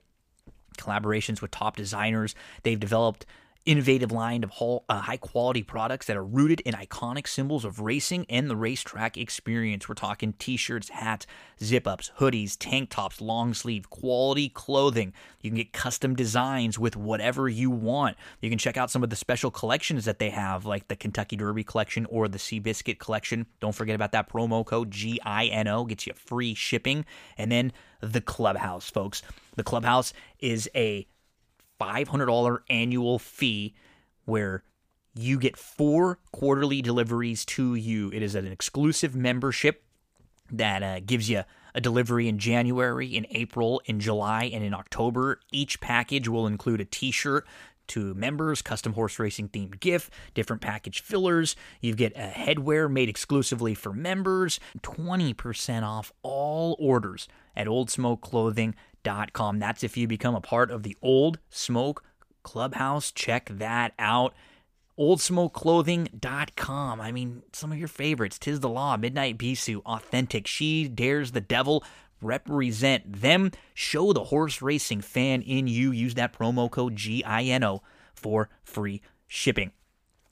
Collaborations with top designers, they've developed innovative line of high quality products that are rooted in iconic symbols of racing and the racetrack experience we're talking t-shirts hats zip ups hoodies tank tops long sleeve quality clothing you can get custom designs with whatever you want you can check out some of the special collections that they have like the kentucky derby collection or the seabiscuit collection don't forget about that promo code g-i-n-o gets you free shipping and then the clubhouse folks the clubhouse is a $500 annual fee where you get four quarterly deliveries to you it is an exclusive membership that uh, gives you a delivery in january in april in july and in october each package will include a t-shirt to members custom horse racing themed gif different package fillers you get a headwear made exclusively for members 20% off all orders at old smoke clothing Dot com. That's if you become a part of the Old Smoke Clubhouse Check that out OldSmokeClothing.com I mean, some of your favorites Tis the Law, Midnight Bisou, Authentic She dares the devil Represent them Show the horse racing fan in you Use that promo code GINO For free shipping